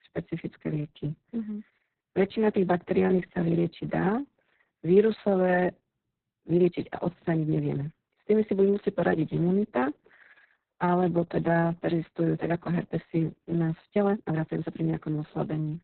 špecifické lieky. Uh-huh. Väčšina tých bakteriálnych sa vylieči dá, vírusové vyliečiť a odstraniť nevieme. S tými si buď musí poradiť imunita, alebo teda persistujú tak ako herpesy u nás v tele a vrácajú sa pri nejakom oslabení.